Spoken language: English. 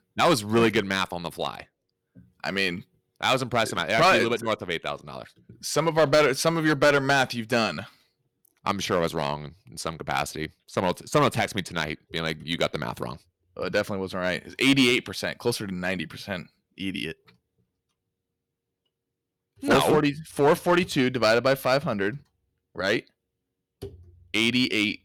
That was really good math on the fly. I mean, that was impressive math. Actually, a little bit north of eight thousand dollars. Some of our better, some of your better math you've done. I'm sure I was wrong in some capacity. Someone, will t- someone will text me tonight being like, "You got the math wrong." Oh, it definitely wasn't right. It's eighty-eight percent, closer to ninety percent. Idiot. 440, no. 442 divided by five hundred, right?